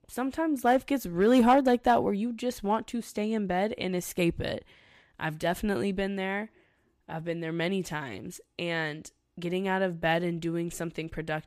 sometimes life gets really hard like that where you just want to stay in bed and escape it. I've definitely been there. I've been there many times and Getting out of bed and doing something